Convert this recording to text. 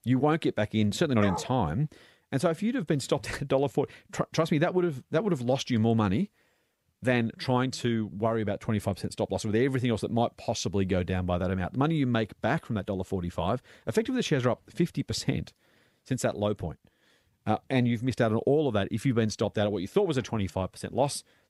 you won't get back in certainly not in time and so if you'd have been stopped at a dollar for tr- trust me that would have that would have lost you more money than trying to worry about 25% stop loss with everything else that might possibly go down by that amount. The money you make back from that $1.45, effectively, the shares are up 50% since that low point. Uh, and you've missed out on all of that if you've been stopped out at what you thought was a 25% loss,